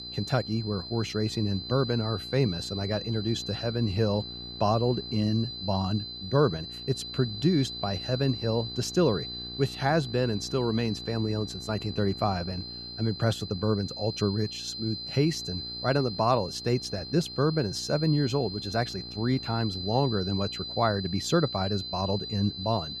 Kentucky where horse racing and bourbon are famous and I got introduced to Heaven Hill. Bottled in Bond Bourbon. It's produced by Heaven Hill Distillery, which has been and still remains family owned since 1935. And I'm impressed with the bourbon's ultra rich, smooth taste. And right on the bottle, it states that this bourbon is seven years old, which is actually three times longer than what's required to be certified as bottled in Bond.